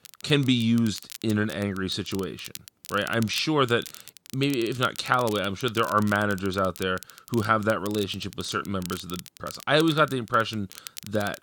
can be used in an angry situation right i'm sure that Maybe if not Callaway, I'm sure there are managers out there who have that relationship with certain members of the press. I always got the impression that